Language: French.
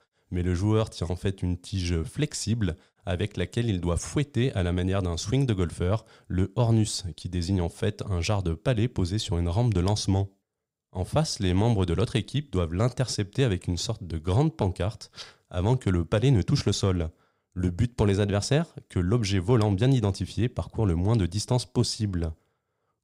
Mais le joueur tient en fait une tige flexible avec laquelle il doit fouetter, à la manière d'un swing de golfeur, le Hornus, qui désigne en fait un jarre de palais posé sur une rampe de lancement. En face, les membres de l'autre équipe doivent l'intercepter avec une sorte de grande pancarte avant que le palais ne touche le sol. Le but pour les adversaires Que l'objet volant bien identifié parcourt le moins de distance possible.